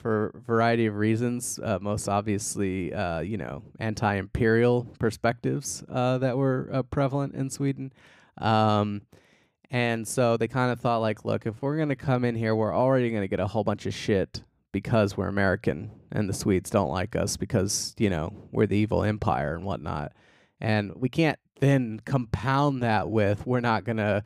a variety of reasons uh, most obviously uh, you know anti-imperial perspectives uh, that were uh, prevalent in sweden um, and so they kind of thought like look if we're going to come in here we're already going to get a whole bunch of shit because we're American and the Swedes don't like us because, you know, we're the evil empire and whatnot. And we can't then compound that with we're not going to